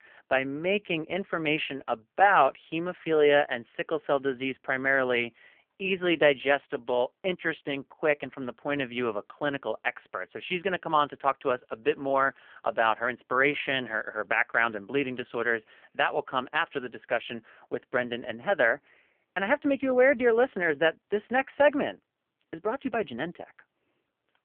by making information about hemophilia and sickle cell disease primarily easily digestible, interesting, quick, and from the point of view of a clinical expert. So she's gonna come on to talk to us a bit more about her inspiration, her, her background in bleeding disorders. That will come after the discussion with Brendan and Heather. And I have to make you aware, dear listeners, that this next segment, is brought to you by Genentech.